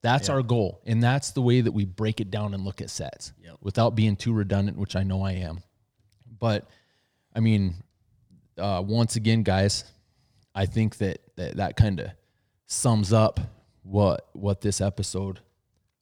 That's yeah. our goal. And that's the way that we break it down and look at sets. Without being too redundant, which I know I am. But I mean, uh, once again, guys, I think that that, that kind of sums up what, what this episode